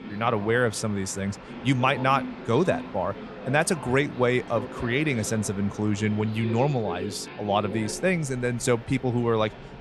you're not aware of some of these things, you might not go that far. And that's a great way of creating a sense of inclusion when you normalize a lot of these things. And then so people who are like